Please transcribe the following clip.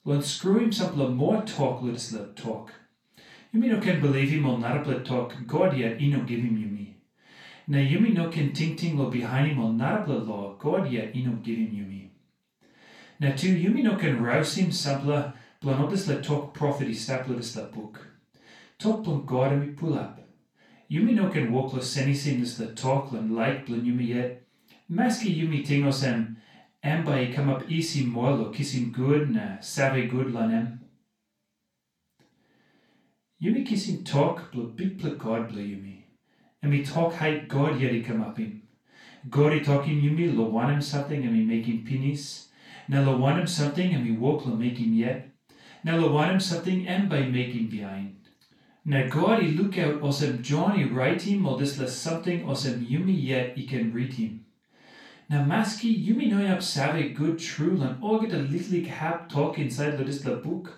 lun no screw him some more talk, la talk. You me no can believe him on not a talk, God yet he no give him you me. Na Yumi no know, ken ting ting lo behind him on nada lo, god yet ino give him Yumi na too Yumi no know, can rouse him sampla blanodis this la tok profity staplo dis la Talk blon god mi pull Yumi no know, ken wok lo sim nas la talk lon like blo yumi yet maski yumi tingos em em bai up mo lo kiss him good na save good lan em Yumi know, kiss him talk but big blu god blu Yumi. And me talk height God yet he come up him. God he talk him me, Lo want him something and me make him pinis. Now lo want him something and me walk lo make him yet. Now lo want him something and by make him behind. Now God he look out os awesome, John him Johnny writing him something os awesome yumi yet he can read him. Now maski, yumi noin up save good true and all get a little cap talk inside lo this la book